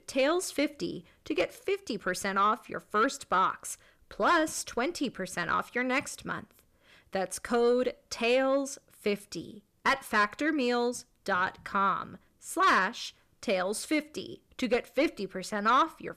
TAILS50 to get 50% off your first box plus 20% off your next month. That's code TAILS50 at Factor Meals dot com slash 50 to get 50% off your